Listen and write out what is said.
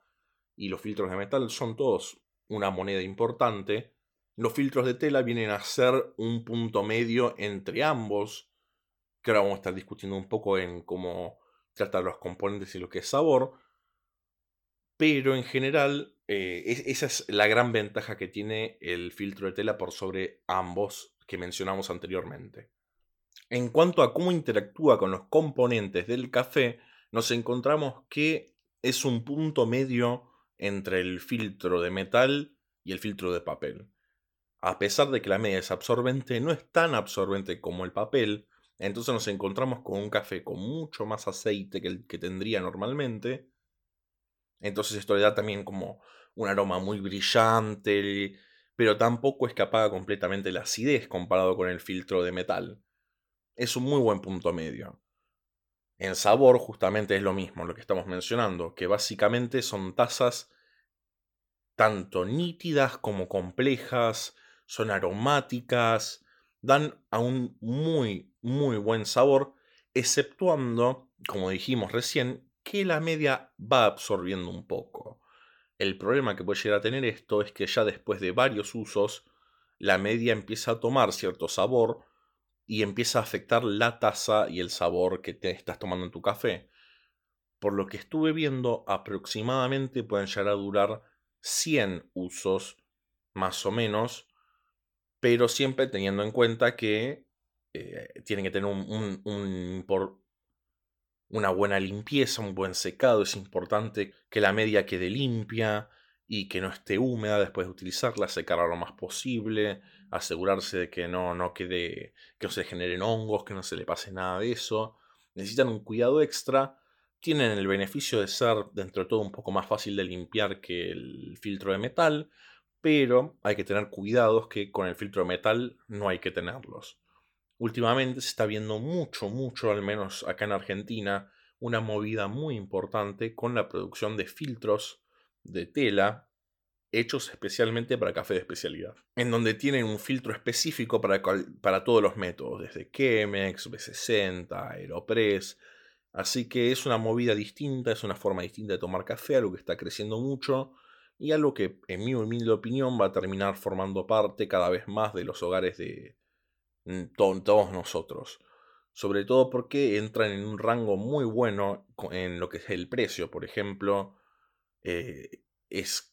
y los filtros de metal son todos una moneda importante. Los filtros de tela vienen a ser un punto medio entre ambos, Creo que ahora vamos a estar discutiendo un poco en cómo tratar los componentes y lo que es sabor, pero en general eh, esa es la gran ventaja que tiene el filtro de tela por sobre ambos que mencionamos anteriormente. En cuanto a cómo interactúa con los componentes del café, nos encontramos que es un punto medio entre el filtro de metal y el filtro de papel. A pesar de que la media es absorbente, no es tan absorbente como el papel. Entonces nos encontramos con un café con mucho más aceite que el que tendría normalmente. Entonces esto le da también como un aroma muy brillante, pero tampoco escapada que completamente la acidez comparado con el filtro de metal. Es un muy buen punto medio. En sabor justamente es lo mismo, lo que estamos mencionando, que básicamente son tazas tanto nítidas como complejas, son aromáticas, dan a un muy, muy buen sabor, exceptuando, como dijimos recién, que la media va absorbiendo un poco. El problema que puede llegar a tener esto es que ya después de varios usos, la media empieza a tomar cierto sabor y empieza a afectar la taza y el sabor que te estás tomando en tu café. Por lo que estuve viendo, aproximadamente pueden llegar a durar 100 usos, más o menos pero siempre teniendo en cuenta que eh, tienen que tener un, un, un, un, una buena limpieza, un buen secado, es importante que la media quede limpia y que no esté húmeda después de utilizarla, secarla lo más posible, asegurarse de que no, no quede, que no se generen hongos, que no se le pase nada de eso, necesitan un cuidado extra, tienen el beneficio de ser dentro de todo un poco más fácil de limpiar que el filtro de metal. Pero hay que tener cuidados que con el filtro de metal no hay que tenerlos. Últimamente se está viendo mucho, mucho, al menos acá en Argentina, una movida muy importante con la producción de filtros de tela hechos especialmente para café de especialidad. En donde tienen un filtro específico para, para todos los métodos, desde Chemex, B60, AeroPress. Así que es una movida distinta, es una forma distinta de tomar café, algo que está creciendo mucho. Y algo que, en mi humilde opinión, va a terminar formando parte cada vez más de los hogares de to- todos nosotros. Sobre todo porque entran en un rango muy bueno en lo que es el precio. Por ejemplo, eh, es,